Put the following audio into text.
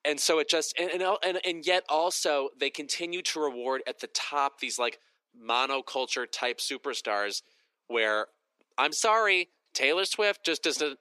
and so it just. And, and and and yet also they continue to reward at the top these like. Monoculture type superstars, where I'm sorry, Taylor Swift just does